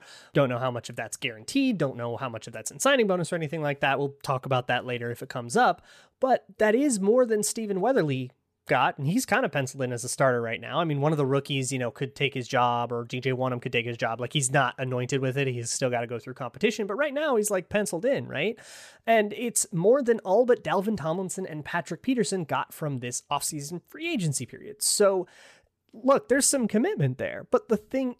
Don't know how much of that's guaranteed. Don't know how much of that's in signing bonus or anything like that. We'll talk about that later if it comes up. But that is more than Stephen Weatherly. Got, and he's kind of penciled in as a starter right now. I mean, one of the rookies, you know, could take his job or DJ wanham could take his job. Like he's not anointed with it, he's still got to go through competition. But right now he's like penciled in, right? And it's more than all but Dalvin Tomlinson and Patrick Peterson got from this offseason free agency period. So look, there's some commitment there. But the thing